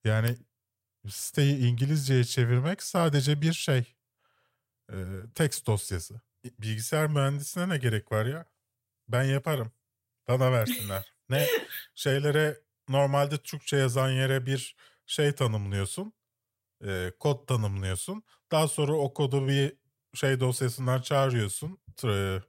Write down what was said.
Yani siteyi İngilizce'ye çevirmek sadece bir şey. E, text dosyası. Bilgisayar mühendisine ne gerek var ya? Ben yaparım. Bana versinler. Ne? Şeylere... Normalde Türkçe yazan yere bir şey tanımlıyorsun. E, kod tanımlıyorsun. Daha sonra o kodu bir şey dosyasından çağırıyorsun. Tra-